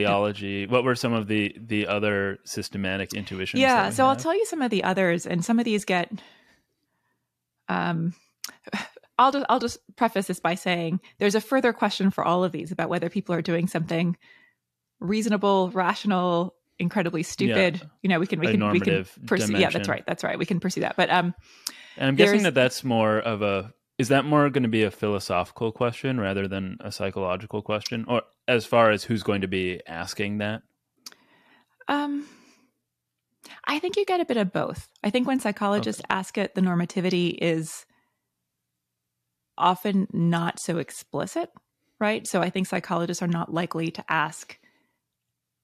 yeah. what were some of the the other systematic intuitions yeah that so have? i'll tell you some of the others and some of these get um i'll just i'll just preface this by saying there's a further question for all of these about whether people are doing something reasonable rational incredibly stupid yeah. you know we can we a can we pursue percie- yeah that's right that's right we can pursue that but um and i'm guessing that that's more of a is that more going to be a philosophical question rather than a psychological question, or as far as who's going to be asking that? Um, I think you get a bit of both. I think when psychologists okay. ask it, the normativity is often not so explicit, right? So I think psychologists are not likely to ask,